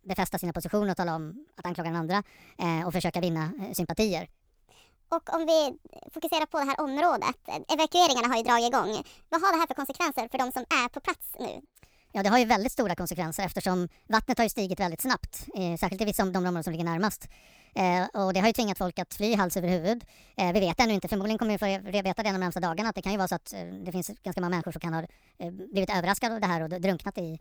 befästa sina positioner och tala om att anklaga den andra eh, och försöka vinna sympatier. Och om vi fokuserar på det här området. Evakueringarna har ju dragit igång. Vad har det här för konsekvenser för de som är på plats nu? Ja, det har ju väldigt stora konsekvenser eftersom vattnet har ju stigit väldigt snabbt, särskilt i vissa om- de områden som ligger närmast. Eh, och det har ju tvingat folk att fly hals över huvud. Vi vet ännu inte, förmodligen kommer vi få det de närmsta dagarna att det kan ju vara så att det finns ganska många människor som kan ha blivit överraskade av det här och drunknat